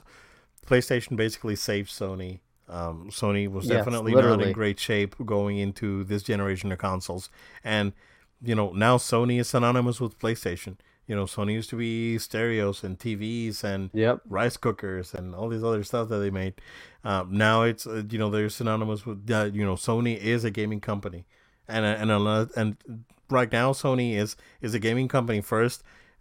PlayStation basically saved Sony. Um, Sony was yes, definitely literally. not in great shape going into this generation of consoles, and you know now Sony is synonymous with PlayStation. You know Sony used to be stereos and TVs and yep. rice cookers and all these other stuff that they made. Um, now it's uh, you know they're synonymous with uh, you know Sony is a gaming company, and a, and, a, and right now Sony is is a gaming company first,